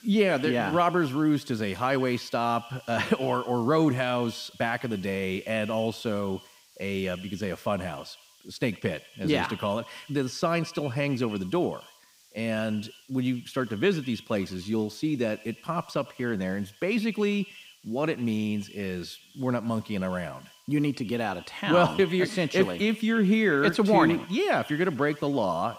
Yeah, the yeah. Robber's Roost is a highway stop uh, or, or roadhouse back in the day, and also a uh, you could say a funhouse, a snake pit, as yeah. they used to call it. The sign still hangs over the door. And when you start to visit these places, you'll see that it pops up here and there. And basically what it means is we're not monkeying around. You need to get out of town. Well, if you're essentially if, if you're here it's a warning. To, yeah, if you're gonna break the law